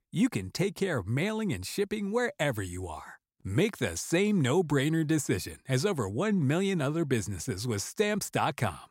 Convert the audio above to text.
You can take care of mailing and shipping wherever you are. Make the same no brainer decision as over 1 million other businesses with Stamps.com.